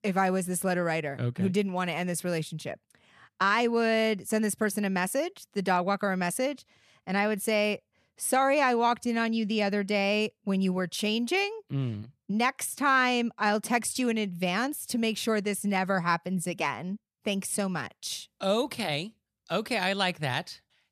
if I was this letter writer okay. who didn't want to end this relationship, I would send this person a message, the dog walker, a message, and I would say, Sorry, I walked in on you the other day when you were changing. Mm. Next time, I'll text you in advance to make sure this never happens again. Thanks so much. Okay. Okay. I like that.